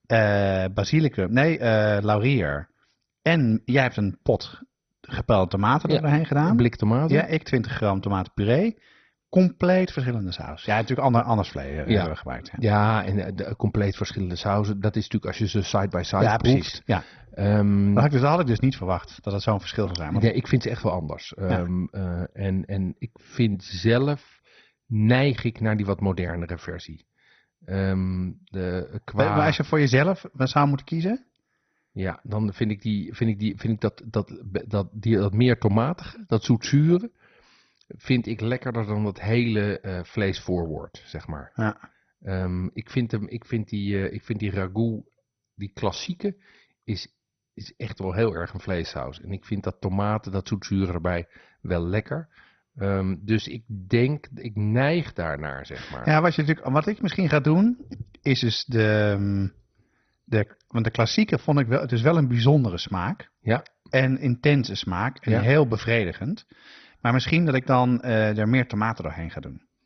Uh, basilicum, nee, uh, laurier. En jij hebt een pot gepelde tomaten ja, erbij gedaan. Een blik tomaten. Ja, ik 20 gram tomatenpuree compleet verschillende saus. Ja, natuurlijk anders vlees ja, hebben gemaakt. Ja, en de, de, de, de, de, de compleet verschillende sausen. Dat is natuurlijk als je ze side-by-side proeft. Side ja, precies. Ja. Um... Dat, had dus, dat had ik dus niet verwacht, dat het zo'n verschil zou zijn. Nee, maar... ja, ik vind ze echt wel anders. Ja. Um, uh, en, en ik vind zelf, neig ik naar die wat modernere versie. Um, de, qua... maar, maar als je voor jezelf zou saus moet kiezen? Ja, dan vind ik dat meer tomatige, dat zoet-zure vind ik lekkerder dan dat hele uh, vlees voorwoord, zeg maar. Ja. Um, ik, vind hem, ik, vind die, uh, ik vind die ragout, die klassieke, is, is echt wel heel erg een vleessaus. En ik vind dat tomaten, dat zoetzuren erbij, wel lekker. Um, dus ik denk, ik neig daarnaar, zeg maar. Ja, wat, je natuurlijk, wat ik misschien ga doen, is dus de, de... Want de klassieke vond ik wel, het is wel een bijzondere smaak. Ja. En intense smaak en ja. heel bevredigend. Maar misschien dat ik dan uh, er meer tomaten doorheen ga doen.